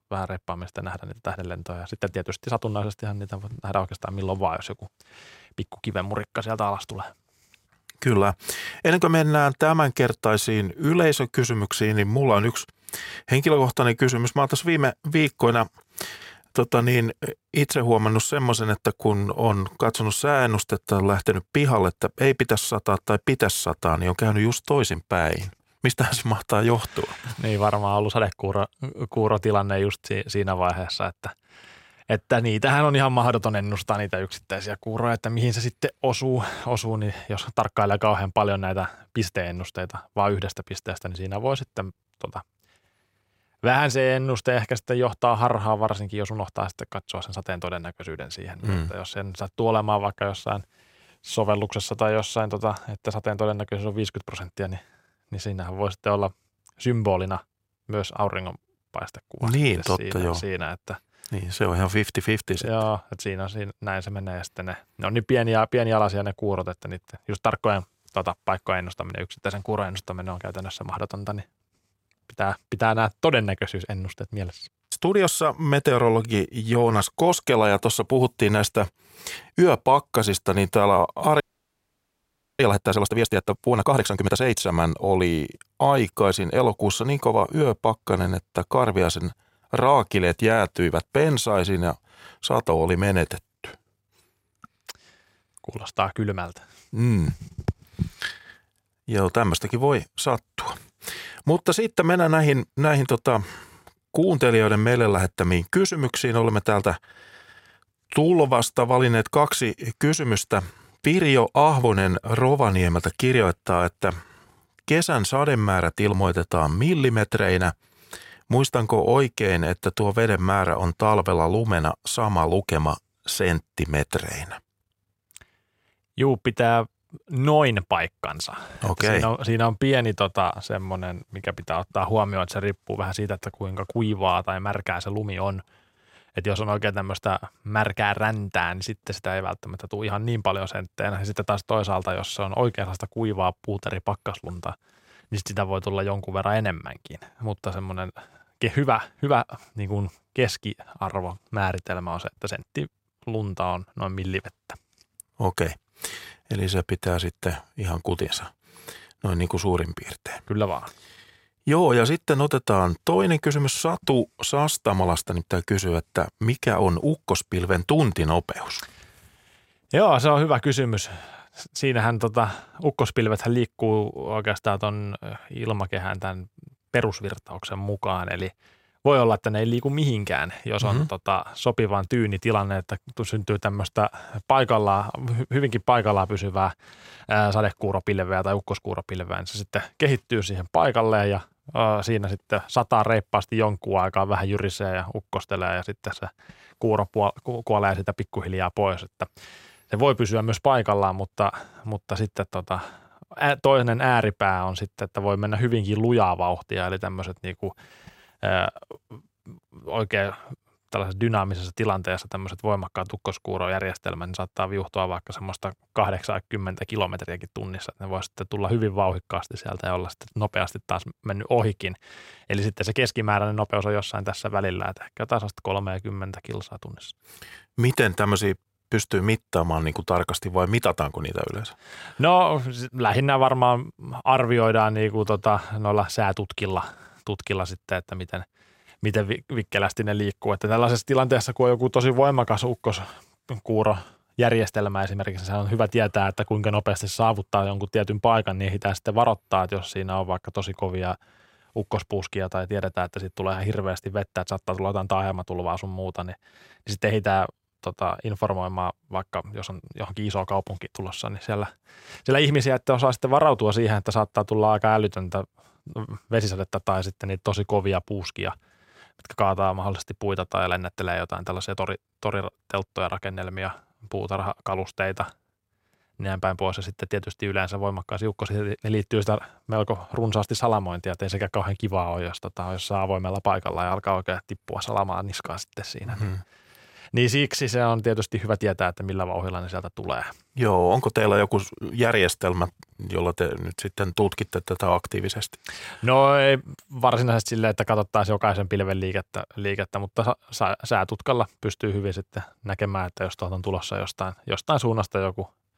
vähän reppaamista nähdä niitä tähdenlentoja. sitten tietysti satunnaisestihan niitä voi nähdä oikeastaan milloin vain, jos joku pikku murikka sieltä alas tulee. Kyllä. Ennen kuin mennään tämänkertaisiin yleisökysymyksiin, niin mulla on yksi henkilökohtainen kysymys. Mä olen tässä viime viikkoina tota niin, itse huomannut semmoisen, että kun on katsonut että on lähtenyt pihalle, että ei pitäisi sataa tai pitäisi sataa, niin on käynyt just toisin päin. Mistähän se mahtaa johtua? Niin varmaan on ollut sadekuurotilanne sadekuuro, just siinä vaiheessa, että, että niitähän on ihan mahdoton ennustaa niitä yksittäisiä kuuroja, että mihin se sitten osuu. osuu niin jos tarkkailee kauhean paljon näitä pisteennusteita vaan yhdestä pisteestä, niin siinä voi sitten tota, vähän se ennuste ehkä sitten johtaa harhaan varsinkin, jos unohtaa sitten katsoa sen sateen todennäköisyyden siihen. Mm. Mutta jos sen saa tuolemaan vaikka jossain sovelluksessa tai jossain, tota, että sateen todennäköisyys on 50 prosenttia, niin niin siinähän voi sitten olla symbolina myös auringonpaistekuva. No niin, sitten totta siinä, joo. siinä, että niin, se on ihan 50-50. Sitten. Joo, että siinä, on, siinä, näin se menee. Ja sitten ne, ne, on niin pieniä, pieniä alasia ne kuurot, että niitä, just tarkkojen tota, paikkojen ennustaminen, yksittäisen kuurojen ennustaminen on käytännössä mahdotonta, niin pitää, pitää nämä todennäköisyysennusteet mielessä studiossa meteorologi Joonas Koskela ja tuossa puhuttiin näistä yöpakkasista, niin täällä Arja lähettää sellaista viestiä, että vuonna 1987 oli aikaisin elokuussa niin kova yöpakkanen, että karviaisen raakileet jäätyivät pensaisin ja sato oli menetetty. Kuulostaa kylmältä. Mm. Joo, tämmöistäkin voi sattua. Mutta sitten mennään näihin, näihin tota kuuntelijoiden meille lähettämiin kysymyksiin. Olemme täältä tulvasta valinneet kaksi kysymystä. Pirjo Ahvonen Rovaniemeltä kirjoittaa, että kesän sademäärät ilmoitetaan millimetreinä. Muistanko oikein, että tuo veden määrä on talvella lumena sama lukema senttimetreinä? Juu, pitää Noin paikkansa. Okay. Siinä, on, siinä on pieni tota, semmoinen, mikä pitää ottaa huomioon, että se riippuu vähän siitä, että kuinka kuivaa tai märkää se lumi on. Et jos on oikein tämmöistä märkää räntää, niin sitten sitä ei välttämättä tule ihan niin paljon sentteenä. Ja sitten taas toisaalta, jos se on oikeastaan kuivaa puuteripakkaslunta, niin sitä voi tulla jonkun verran enemmänkin. Mutta semmoinen hyvä, hyvä niin keskiarvo määritelmä on se, että sentti lunta on noin millivettä. Okei. Okay. Eli se pitää sitten ihan kutinsa, noin niin kuin suurin piirtein. Kyllä vaan. Joo, ja sitten otetaan toinen kysymys. Satu Sastamalasta nyt niin tämä kysyy, että mikä on ukkospilven tuntinopeus? Joo, se on hyvä kysymys. Siinähän tota, ukkospilvet liikkuu oikeastaan tuon ilmakehän tämän perusvirtauksen mukaan, eli voi olla, että ne ei liiku mihinkään, jos on mm-hmm. tota sopivan tilanne, että syntyy tämmöistä paikallaan, hyvinkin paikallaan pysyvää sadekuuropilveä tai ukkoskuuropilveä. Niin se sitten kehittyy siihen paikalleen ja siinä sitten sataa reippaasti jonkun aikaa vähän jyrisee ja ukkostelee ja sitten se kuuro kuolee sitä pikkuhiljaa pois. Että se voi pysyä myös paikallaan, mutta, mutta sitten tota, toinen ääripää on sitten, että voi mennä hyvinkin lujaa vauhtia eli tämmöiset niin kuin Äh, oikein tällaisessa dynaamisessa tilanteessa tämmöiset voimakkaat tukkoskuurojärjestelmät niin saattaa viuhtua vaikka semmoista 80 kilometriäkin tunnissa. Että ne voi sitten tulla hyvin vauhikkaasti sieltä ja olla sitten nopeasti taas mennyt ohikin. Eli sitten se keskimääräinen nopeus on jossain tässä välillä, että ehkä jotain 30 kilsaa tunnissa. Miten tämmöisiä pystyy mittaamaan niin kuin tarkasti vai mitataanko niitä yleensä? No lähinnä varmaan arvioidaan niin kuin tuota, noilla säätutkilla tutkilla sitten, että miten, miten vikkelästi ne liikkuu. Että tällaisessa tilanteessa, kun on joku tosi voimakas ukkoskuurojärjestelmä järjestelmä esimerkiksi. Se on hyvä tietää, että kuinka nopeasti se saavuttaa jonkun tietyn paikan, niin ehditään sitten varoittaa, että jos siinä on vaikka tosi kovia ukkospuskia tai tiedetään, että siitä tulee hirveästi vettä, että saattaa tulla jotain sun muuta, niin, niin sitten totta informoimaan vaikka, jos on johonkin iso kaupunki tulossa, niin siellä, siellä ihmisiä, että osaa sitten varautua siihen, että saattaa tulla aika älytöntä vesisadetta tai sitten niitä tosi kovia puuskia, jotka kaataa mahdollisesti puita tai lennättelee jotain tällaisia tori, toritelttoja, rakennelmia, puutarhakalusteita, niin päin pois. Ja sitten tietysti yleensä voimakkaasti ukkosia. ne liittyy sitä melko runsaasti salamointia, että ei sekä kauhean kivaa ole, jos, tuota, jos saa avoimella paikalla ja alkaa oikein tippua salamaa niskaan sitten siinä. Hmm. Niin siksi se on tietysti hyvä tietää, että millä vauhilla ne sieltä tulee. Joo, onko teillä joku järjestelmä, jolla te nyt sitten tutkitte tätä aktiivisesti? No ei varsinaisesti sille, että katsottaisiin jokaisen pilven liikettä, liikettä mutta säätutkalla pystyy hyvin sitten näkemään, että jos on tulossa jostain, jostain suunnasta joku,